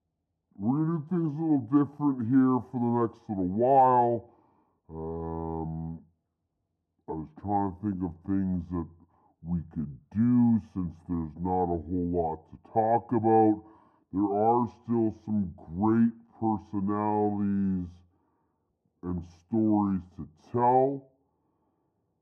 We're going to do things a little different here for the next little while. Um, I was trying to think of things that we could do since there's not a whole lot to talk about. There are still some great personalities and stories to tell.